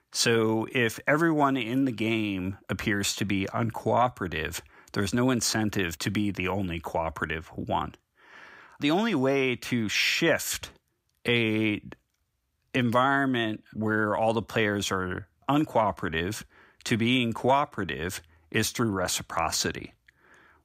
So if everyone in the game appears to be uncooperative, there's no incentive to be the only cooperative one. The only way to shift a environment where all the players are uncooperative to being cooperative is through reciprocity,